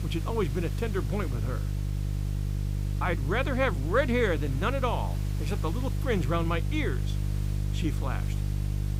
HAD ALWAYS BEEN A TENDER POINT WITH HER. I'D RATHER HAVE RED HAIR THAN NONE AT ALL, EXCEPT A LITTLE FRINGE ROUND MY EARS, SHE FLASHED.